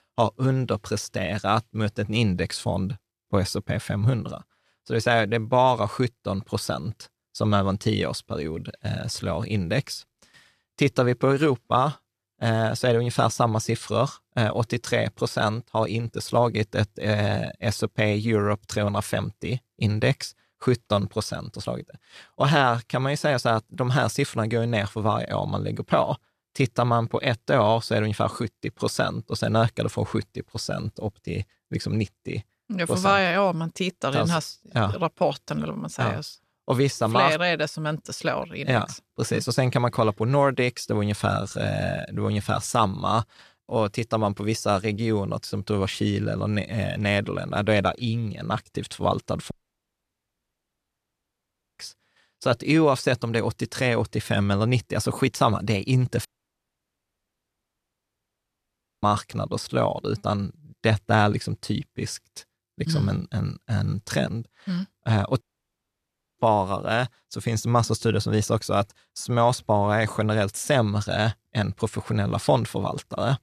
har underpresterat mot en indexfond på S&P 500 så det är bara 17 procent som över en tioårsperiod slår index. Tittar vi på Europa så är det ungefär samma siffror. 83 procent har inte slagit ett SOP Europe 350-index. 17 procent har slagit det. Och här kan man ju säga så att de här siffrorna går ner för varje år man lägger på. Tittar man på ett år så är det ungefär 70 procent och sen ökar det från 70 procent upp till liksom 90 Ja, för varje år man tittar i sen, den här ja. rapporten, eller vad man säger, ja. Och vissa fler mark- är det som inte slår index. Ja, precis. Och sen kan man kolla på Nordix, det, det var ungefär samma. Och tittar man på vissa regioner, till exempel Chile eller Nederländerna, då är det ingen aktivt förvaltad fond index. Så att oavsett om det är 83, 85 eller 90, alltså skitsamma, det är inte marknader slår det, utan detta är liksom typiskt Liksom mm. en, en, en trend. Mm. Och småsparare så finns det av studier som visar också att småsparare är generellt sämre än professionella fondförvaltare.